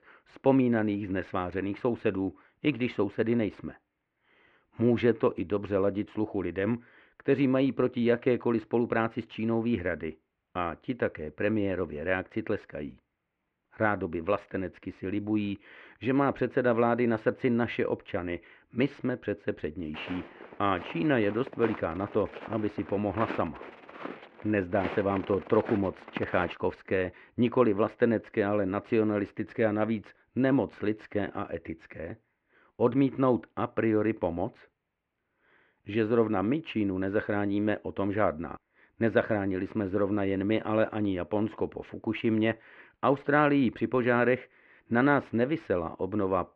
vzpomínaných z nesvářených sousedů, i když sousedy nejsme. Může to i dobře ladit sluchu lidem, kteří mají proti jakékoliv spolupráci s Čínou výhrady. A ti také premiérově reakci tleskají. Rádoby vlastenecky si libují, že má předseda vlády na srdci naše občany. My jsme přece přednější a Čína je dost veliká na to, aby si pomohla sama. Nezdá se vám to trochu moc čecháčkovské, nikoli vlastenecké, ale nacionalistické a navíc nemoc lidské a etické? Odmítnout a priori pomoc? Že zrovna my Čínu nezachráníme o tom žádná. Nezachránili jsme zrovna jen my, ale ani Japonsko po Fukushimě. Austrálii při požárech na nás nevysela obnova